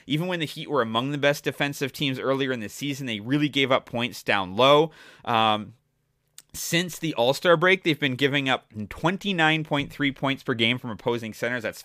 Even when the Heat were among the best defensive teams earlier in the season, they really gave up points down low. Um, since the all star break, they've been giving up 29.3 points per game from opposing centers. That's